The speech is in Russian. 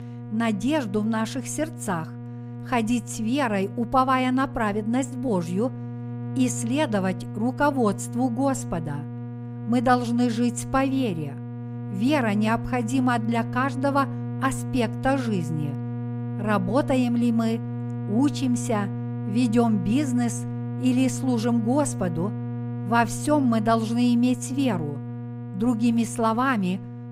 надежду в наших сердцах, ходить с верой, уповая на праведность Божью, и следовать руководству Господа. Мы должны жить по вере. Вера необходима для каждого, аспекта жизни. Работаем ли мы, учимся, ведем бизнес или служим Господу, во всем мы должны иметь веру. Другими словами,